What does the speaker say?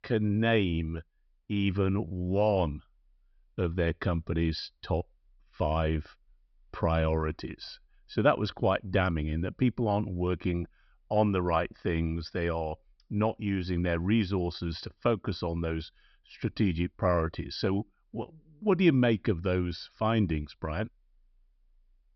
can name even one of their company's top five priorities. So that was quite damning in that people aren't working on the right things. They are not using their resources to focus on those strategic priorities. So, what well, what do you make of those findings, Brian?